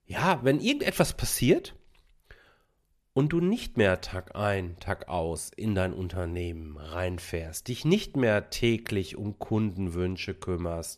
ja, wenn irgendetwas passiert. Und du nicht mehr Tag ein, Tag aus in dein Unternehmen reinfährst, dich nicht mehr täglich um Kundenwünsche kümmerst,